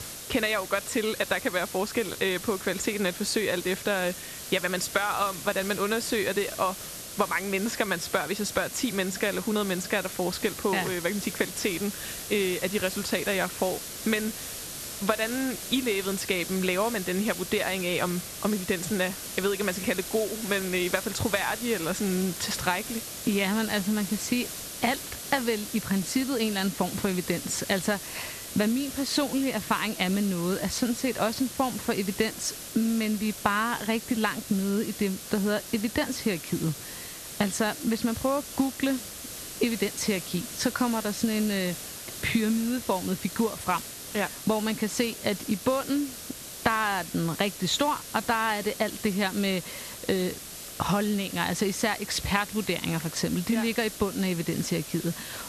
kender jeg jo godt til, at der kan være forskel øh, på kvaliteten af et forsøg, alt efter øh, ja, hvad man spørger om, hvordan man undersøger det, og hvor mange mennesker man spørger. Hvis jeg spørger 10 mennesker eller 100 mennesker, er der forskel på ja. hvad man siger, kvaliteten af de resultater, jeg får. Men hvordan i lægevidenskaben laver man den her vurdering af, om, om evidensen er, jeg ved ikke, om man skal kalde det god, men i hvert fald troværdig eller sådan tilstrækkelig? Jamen, altså, man kan sige, alt er vel i princippet en eller anden form for evidens. Altså, hvad min personlige erfaring er med noget, er sådan set også en form for evidens, men vi er bare rigtig langt nede i det, der hedder evidenshierarkiet. Altså, hvis man prøver at google evidenshierarki, så kommer der sådan en øh, pyramideformet figur frem, ja. hvor man kan se, at i bunden, der er den rigtig stor, og der er det alt det her med øh, holdninger, altså især ekspertvurderinger for eksempel. De ja. ligger i bunden af evidenshierarkiet.